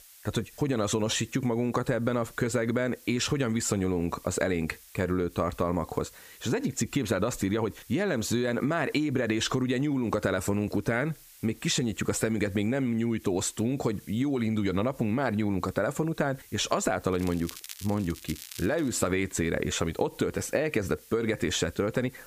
Tehát, hogy hogyan azonosítjuk magunkat ebben a közegben, és hogyan viszonyulunk az elénk kerülő tartalmakhoz. És az egyik cikk képzeld azt írja, hogy jellemzően már ébredéskor ugye nyúlunk a telefonunk után, még kisenyítjük a szemünket, még nem nyújtóztunk, hogy jól induljon a napunk, már nyúlunk a telefon után, és azáltal, hogy mondjuk mondjuk ki, leülsz a vécére, és amit ott töltesz, elkezded pörgetéssel tölteni,